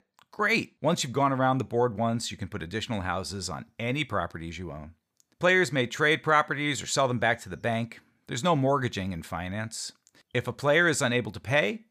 Great! Once you've gone around the board once, you can put additional houses on any properties you own. Players may trade properties or sell them back to the bank. There's no mortgaging and finance. If a player is unable to pay,